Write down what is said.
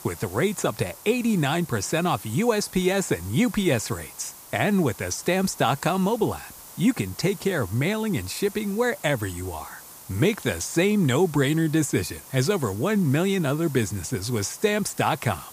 With rates up to 89% off USPS and UPS rates. And with the Stamps.com mobile app, you can take care of mailing and shipping wherever you are. Make the same no brainer decision as over 1 million other businesses with Stamps.com.